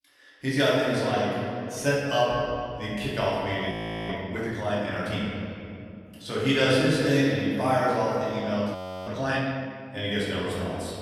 He's got things like set up the kickoff meeting with the client and our team. So he does his thing and he fires off the email to the client, and he gets no response.